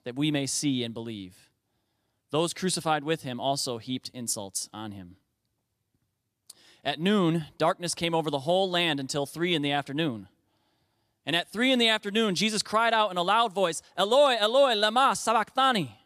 that we may see and believe. Those crucified with him also heaped insults on him. At noon, darkness came over the whole land until 3 in the afternoon. And at 3 in the afternoon, Jesus cried out in a loud voice, "Eloi, Eloi, lama sabachthani,"